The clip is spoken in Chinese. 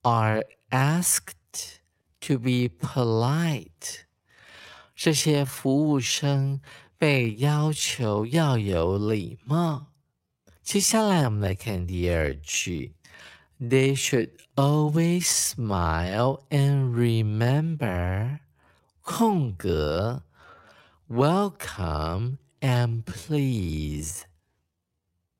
are asked to be polite。这些服务生被要求要有礼貌。接下来我们来看第二句。They should always smile and remember 空格 welcome and please